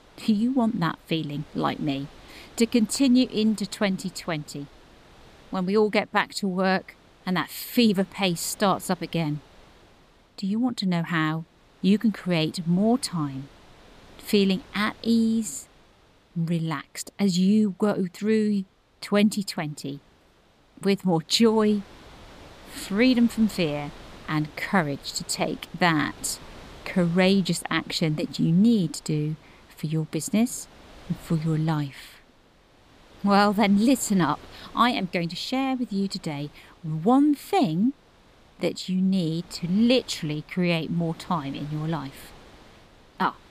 Do you want that feeling like me to continue into 2020 when we all get back to work and that fever pace starts up again? Do you want to know how you can create more time, feeling at ease, relaxed as you go through 2020 with more joy, freedom from fear and courage to take that? Courageous action that you need to do for your business and for your life. Well, then, listen up. I am going to share with you today one thing that you need to literally create more time in your life.